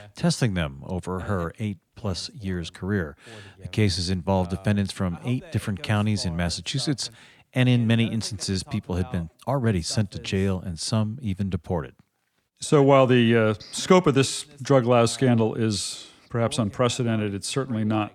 testing them over her eight plus years career the cases involved defendants from eight different counties in massachusetts and in many instances people had been already sent to jail and some even deported. so while the uh, scope of this drug-lab scandal is. Perhaps unprecedented, it's certainly not